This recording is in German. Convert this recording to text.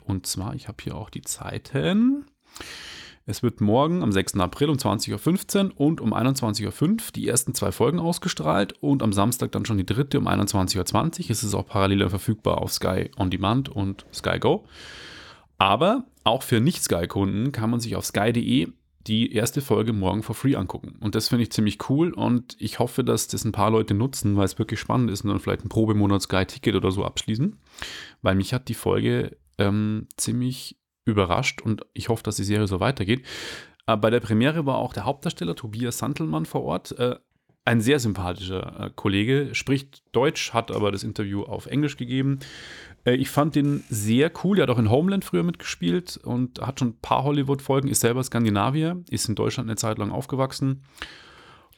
Und zwar, ich habe hier auch die Zeiten. Es wird morgen am 6. April um 20.15 Uhr und um 21.05 Uhr die ersten zwei Folgen ausgestrahlt und am Samstag dann schon die dritte um 21.20 Uhr. Ist es ist auch parallel verfügbar auf Sky On Demand und Sky Go. Aber auch für nicht-Sky-Kunden kann man sich auf Sky.de die erste Folge morgen for free angucken. Und das finde ich ziemlich cool und ich hoffe, dass das ein paar Leute nutzen, weil es wirklich spannend ist und dann vielleicht ein Probemonat Sky-Ticket oder so abschließen. Weil mich hat die Folge ähm, ziemlich Überrascht und ich hoffe, dass die Serie so weitergeht. Bei der Premiere war auch der Hauptdarsteller Tobias Santelmann vor Ort. Ein sehr sympathischer Kollege, spricht Deutsch, hat aber das Interview auf Englisch gegeben. Ich fand ihn sehr cool. Er hat auch in Homeland früher mitgespielt und hat schon ein paar Hollywood-Folgen. Ist selber Skandinavier, ist in Deutschland eine Zeit lang aufgewachsen.